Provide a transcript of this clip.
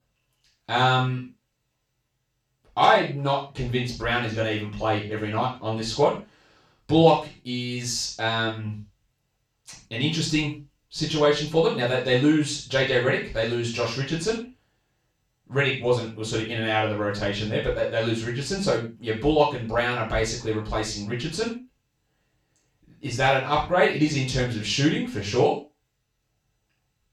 Um, I'm not convinced Brown is going to even play every night on this squad. Bullock is um, an interesting situation for them. Now they, they lose JJ Reddick, they lose Josh Richardson. Reddick wasn't was sort of in and out of the rotation there, but they, they lose Richardson. So yeah, Bullock and Brown are basically replacing Richardson. Is that an upgrade? It is in terms of shooting for sure.